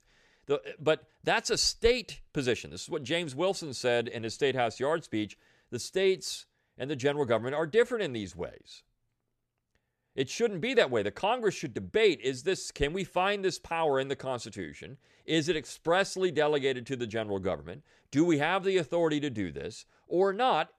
But that's a state position. This is what James Wilson said in his State House Yard speech. The states and the general government are different in these ways it shouldn't be that way the congress should debate is this can we find this power in the constitution is it expressly delegated to the general government do we have the authority to do this or not